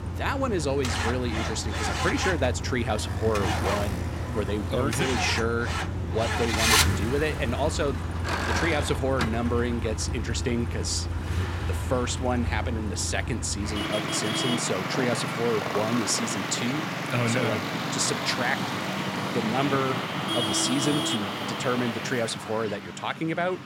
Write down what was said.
That one is always really interesting because I'm pretty sure that's Treehouse of Horror one, where they weren't oh, really sure what they wanted to do with it. And also, the Treehouse of Horror numbering gets interesting because the first one happened in the second season of The Simpsons, so Treehouse of Horror one is season two. Oh so no! So like, just subtract. The number of the season to determine the treehouse of horror that you're talking about.